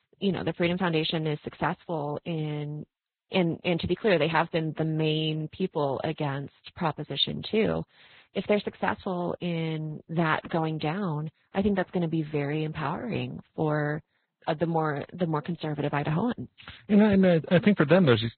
you know the freedom foundation is successful in, in and to be clear they have been the main people against proposition 2 if they're successful in that going down i think that's going to be very empowering for uh, the more the more conservative idahoans and i and I, I think for them there's